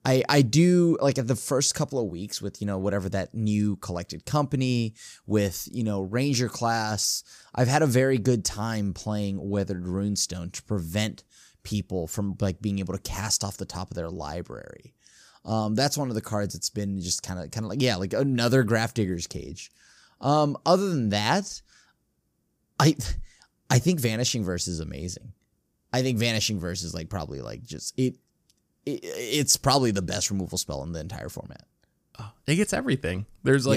I, I do, like, at the first couple of weeks with, you know, whatever that new collected company with, you know, ranger class, I've had a very good time playing weathered runestone to prevent people from, like, being able to cast off the top of their library. Um, that's one of the cards that's been just kind of, kind of like, yeah, like another graph digger's cage. Um, other than that, I, I think Vanishing Verse is amazing. I think Vanishing Verse is like probably like just it, it. It's probably the best removal spell in the entire format. Oh, it gets everything. There's